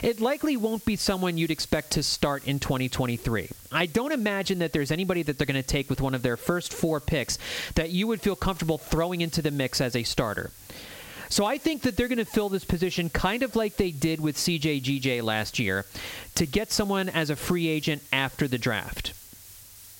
it likely won't be someone you'd expect to start in 2023. I don't imagine that there's anybody that they're going to take with one of their first four picks that you would feel comfortable throwing into the mix as a starter. So I think that they're going to fill this position kind of like they did with CJ GJ last year to get someone as a free agent after the draft.